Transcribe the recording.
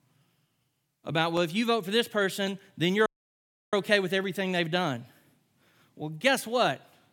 About, well, if you vote for this person, then you're okay with everything they've done. Well, guess what?